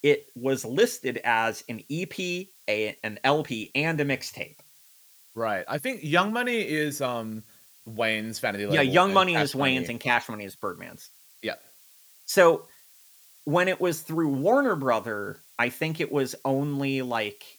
it was listed as an EP, a, an LP, and a mixtape. Right. I think Young Money is, um Wayne's vanity. Label yeah. Young Money Cash is Money. Wayne's, and Cash Money is Birdman's. Yeah. So, when it was through Warner Brother, I think it was only like